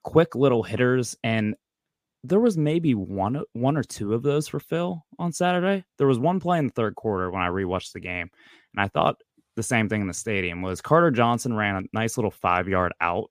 quick little hitters. And there was maybe one one or two of those for Phil on Saturday. There was one play in the third quarter when I rewatched the game, and I thought the same thing in the stadium was Carter Johnson ran a nice little five-yard out.